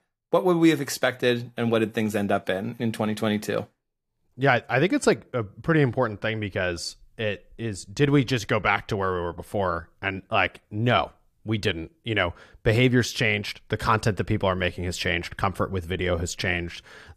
what would we have expected and what did things end up in in 2022 yeah i think it's like a pretty important thing because it is did we just go back to where we were before and like no we didn't you know behaviors changed the content that people are making has changed comfort with video has changed